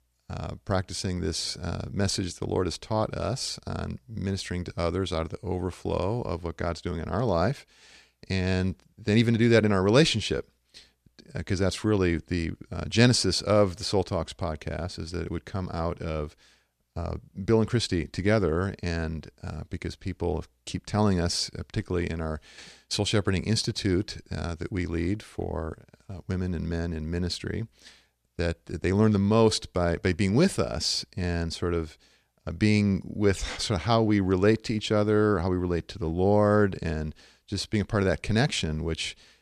Uh, practicing this uh, message the lord has taught us on ministering to others out of the overflow of what god's doing in our life and then even to do that in our relationship because uh, that's really the uh, genesis of the soul talks podcast is that it would come out of uh, bill and christy together and uh, because people keep telling us uh, particularly in our soul shepherding institute uh, that we lead for uh, women and men in ministry that they learn the most by, by being with us and sort of being with sort of how we relate to each other, how we relate to the Lord, and just being a part of that connection. Which, uh,